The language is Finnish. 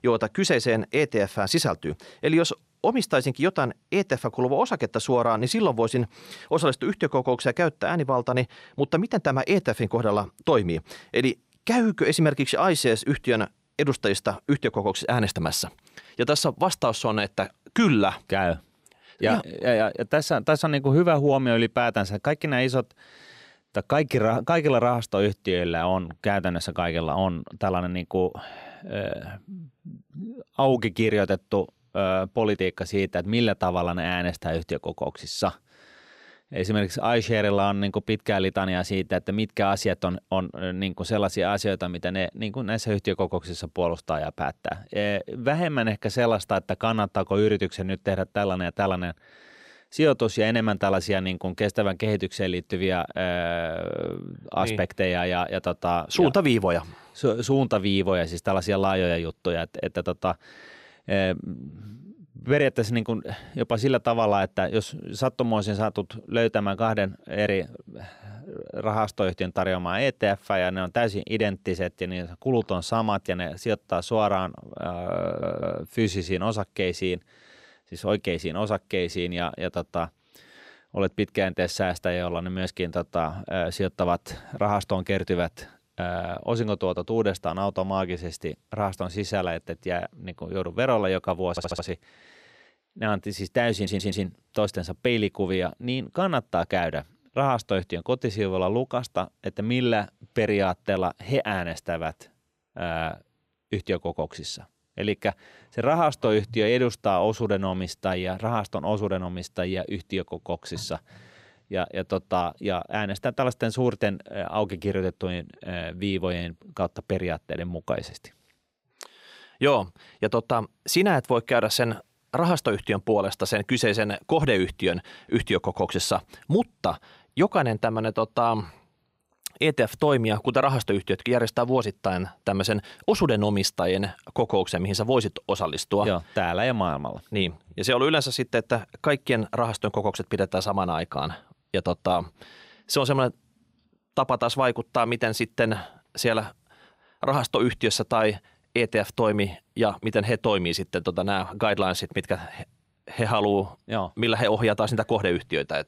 joita kyseiseen etf sisältyy. Eli jos omistaisinkin jotain ETF-kuluvua osaketta suoraan, niin silloin voisin osallistua yhtiökokoukseen ja käyttää äänivaltani, mutta miten tämä etf n kohdalla toimii? Eli käykö esimerkiksi ICS-yhtiön edustajista yhtiökokouksissa äänestämässä? Ja tässä vastaus on, että kyllä käy. Ja, ja. ja, ja, ja tässä, tässä, on niin hyvä huomio ylipäätänsä, että kaikki nämä isot, tai kaikki ra, kaikilla rahastoyhtiöillä on, käytännössä kaikilla on tällainen niin kuin, ä, auki kirjoitettu, ä, politiikka siitä, että millä tavalla ne äänestää yhtiökokouksissa – Esimerkiksi iSharella on niin pitkää litania siitä, että mitkä asiat on, on niin sellaisia asioita, mitä ne niin näissä yhtiökokouksissa puolustaa ja päättää. Vähemmän ehkä sellaista, että kannattaako yrityksen nyt tehdä tällainen ja tällainen sijoitus ja enemmän tällaisia niin kestävän kehitykseen liittyviä aspekteja. Niin. ja, ja tota, Suuntaviivoja. Ja suuntaviivoja, siis tällaisia laajoja juttuja. Että, että tota… Periaatteessa niin kuin jopa sillä tavalla, että jos sattumoisin saatut löytämään kahden eri rahastoyhtiön tarjoamaa ETF ja ne on täysin identtiset ja niin kulut on samat ja ne sijoittaa suoraan fyysisiin osakkeisiin, siis oikeisiin osakkeisiin ja, ja tota, olet pitkäjänteessä säästäjä, jolla ne myöskin tota, ö, sijoittavat rahastoon kertyvät ö, osinkotuotot uudestaan automaagisesti rahaston sisällä, että et jää niin joudun verolla joka vuosi. Ne on siis täysin toistensa peilikuvia, niin kannattaa käydä rahastoyhtiön kotisivulla lukasta, että millä periaatteella he äänestävät yhtiökokoksissa. Eli se rahastoyhtiö edustaa osuudenomistajia, rahaston osuudenomistajia yhtiökokouksissa ja, ja, tota, ja äänestää tällaisten suurten aukekirjoitettujen viivojen kautta periaatteiden mukaisesti. Joo, ja tota, sinä et voi käydä sen rahastoyhtiön puolesta sen kyseisen kohdeyhtiön yhtiökokouksessa, mutta jokainen tämmöinen tota ETF-toimija, kuten rahastoyhtiöt järjestää vuosittain tämmöisen osuudenomistajien kokouksen, mihin sä voisit osallistua. Joo, täällä ja maailmalla. Niin, ja se on yleensä sitten, että kaikkien rahastojen kokoukset pidetään samaan aikaan. Ja tota, se on semmoinen tapa taas vaikuttaa, miten sitten siellä rahastoyhtiössä tai ETF-toimi ja miten he toimii sitten tota, nämä guidelinesit, mitkä he, he haluaa, millä he ohjataan sitä kohdeyhtiöitä.